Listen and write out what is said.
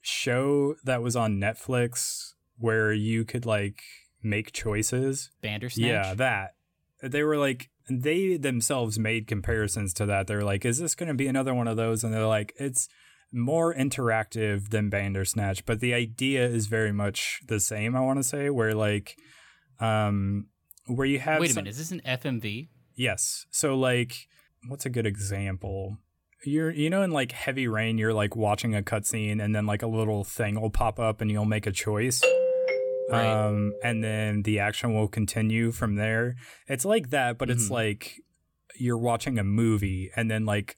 show that was on Netflix where you could like make choices? Bandersnatch. Yeah, that they were like. They themselves made comparisons to that. They're like, is this going to be another one of those? And they're like, it's more interactive than Bandersnatch, but the idea is very much the same, I want to say. Where, like, um where you have Wait a some- minute, is this an FMV? Yes. So, like, what's a good example? You're, you know, in like heavy rain, you're like watching a cutscene and then like a little thing will pop up and you'll make a choice. Right. Um and then the action will continue from there. It's like that, but mm-hmm. it's like you're watching a movie and then like